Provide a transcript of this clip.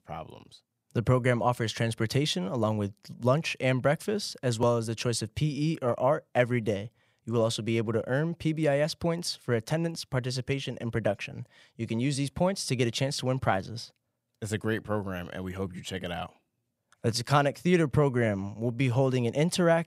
problems. The program offers transportation along with lunch and breakfast, as well as the choice of PE or art every day. You will also be able to earn PBIS points for attendance, participation, and production. You can use these points to get a chance to win prizes. It's a great program and we hope you check it out. The Taconic Theater Program will be holding an